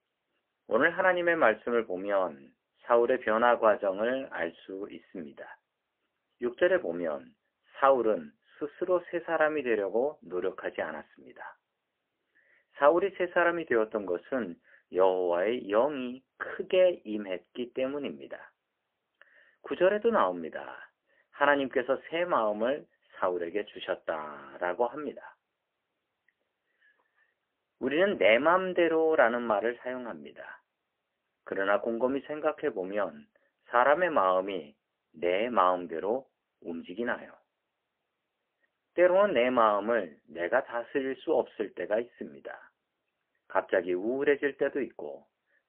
오늘 하나님의 말씀을 보면 사울의 변화 과정을 알수 있습니다. 6절에 보면 사울은 스스로 새 사람이 되려고 노력하지 않았습니다. 사울이 새 사람이 되었던 것은 여호와의 영이 크게 임했기 때문입니다. 9절에도 나옵니다. 하나님께서 새 마음을 사울에게 주셨다라고 합니다. 우리는 내 마음대로라는 말을 사용합니다. 그러나 곰곰이 생각해 보면 사람의 마음이 내 마음대로 움직이나요. 때로는 내 마음을 내가 다스릴 수 없을 때가 있습니다. 갑자기 우울해질 때도 있고,